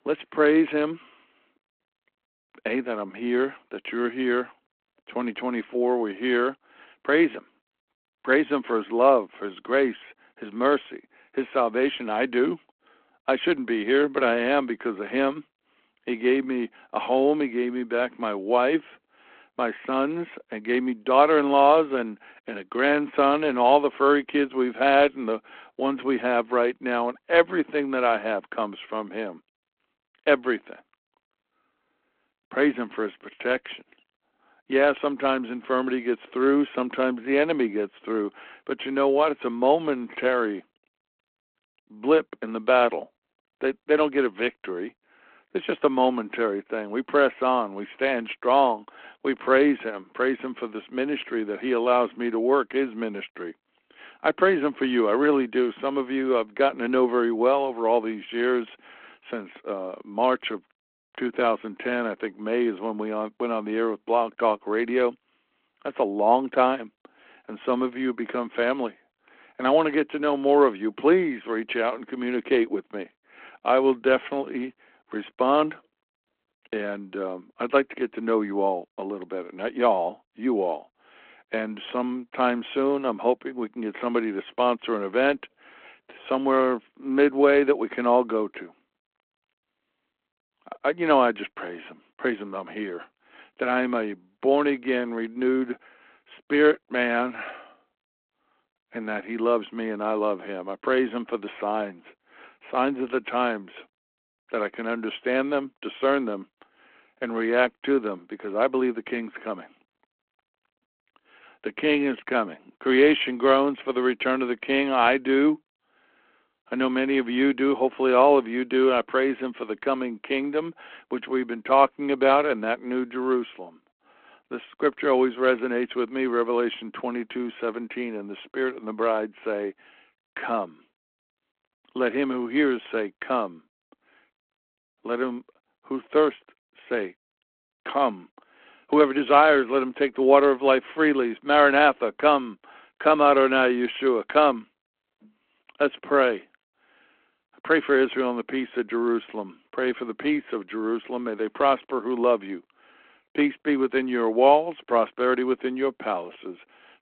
Let's praise him. A, that i'm here, that you're here. 2024, we're here. praise him. praise him for his love, for his grace, his mercy, his salvation. i do. i shouldn't be here, but i am because of him. he gave me a home. he gave me back my wife, my sons, and gave me daughter in laws and, and a grandson and all the furry kids we've had and the ones we have right now and everything that i have comes from him. everything. Praise him for his protection. Yeah, sometimes infirmity gets through, sometimes the enemy gets through. But you know what? It's a momentary blip in the battle. They, they don't get a victory, it's just a momentary thing. We press on, we stand strong. We praise him. Praise him for this ministry that he allows me to work, his ministry. I praise him for you. I really do. Some of you I've gotten to know very well over all these years since uh, March of. 2010, I think May is when we on, went on the air with Blog Talk Radio. That's a long time. And some of you become family. And I want to get to know more of you. Please reach out and communicate with me. I will definitely respond. And um, I'd like to get to know you all a little better. Not y'all, you all. And sometime soon, I'm hoping we can get somebody to sponsor an event somewhere midway that we can all go to. You know, I just praise him. Praise him that I'm here. That I'm a born again, renewed spirit man. And that he loves me and I love him. I praise him for the signs. Signs of the times. That I can understand them, discern them, and react to them. Because I believe the king's coming. The king is coming. Creation groans for the return of the king. I do i know many of you do, hopefully all of you do. i praise him for the coming kingdom, which we've been talking about, and that new jerusalem. the scripture always resonates with me. revelation 22.17, and the spirit and the bride say, come. let him who hears say, come. let him who thirsts say, come. whoever desires, let him take the water of life freely. maranatha. come. come, out now, yeshua. come. let's pray. Pray for Israel and the peace of Jerusalem. Pray for the peace of Jerusalem. May they prosper who love you. Peace be within your walls. Prosperity within your palaces.